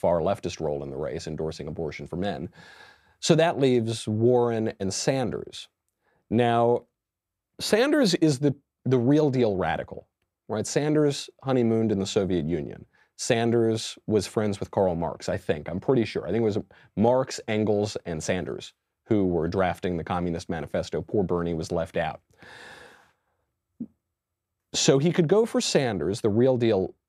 leftist role in the race, endorsing abortion for men. So that leaves Warren and Sanders. Now, Sanders is the, the real deal radical, right? Sanders honeymooned in the Soviet Union. Sanders was friends with Karl Marx, I think. I'm pretty sure. I think it was Marx, Engels, and Sanders who were drafting the Communist Manifesto. Poor Bernie was left out. So, he could go for Sanders, the real deal